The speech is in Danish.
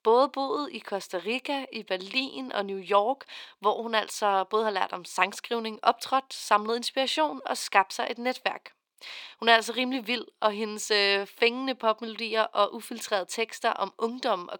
både boet i Costa Rica, i Berlin og New York, hvor hun altså både har lært om sangskrivning, optrådt, samlet inspiration og skabt sig et netværk. Hun er altså rimelig vild, og hendes øh, fængende popmelodier og ufiltrerede tekster om ungdom og